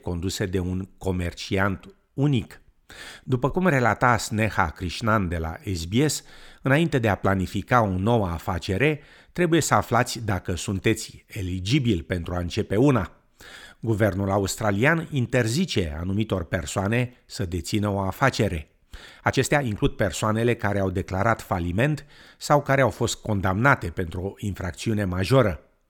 conduse de un comerciant unic. După cum relata Sneha Krishnan de la SBS, înainte de a planifica o nouă afacere, trebuie să aflați dacă sunteți eligibil pentru a începe una. Guvernul australian interzice anumitor persoane să dețină o afacere. Acestea includ persoanele care au declarat faliment sau care au fost condamnate pentru o infracțiune majoră.